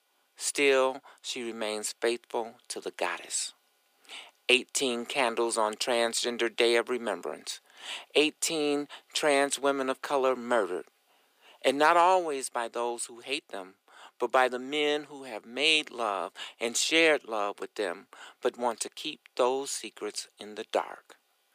Still, she remains faithful to the goddess. Eighteen candles on Transgender Day of Remembrance. Eighteen trans women of color murdered. And not always by those who hate them, but by the men who have made love and shared love with them, but want to keep those secrets in the dark.